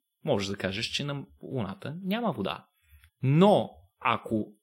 може да кажеш, че на Луната няма вода. Но, ако